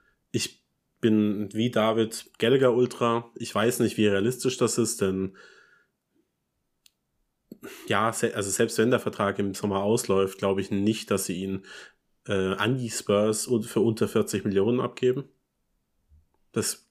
bin wie David, Gallagher-Ultra. Ich weiß nicht, wie realistisch das ist, denn ja, se- also selbst wenn der Vertrag im Sommer ausläuft, glaube ich nicht, dass sie ihn äh, an die Spurs und für unter 40 Millionen abgeben. Das,